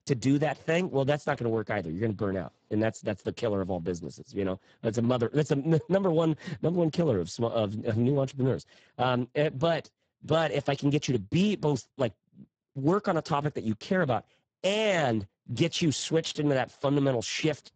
to do that thing, well, that's not going to work either. You're going to burn out, and that's that's the killer of all businesses. You know, that's a mother. That's a n- number one number one killer of, sm- of of new entrepreneurs. Um, but but if I can get you to be both like work on a topic that you care about and get you switched into that fundamental shift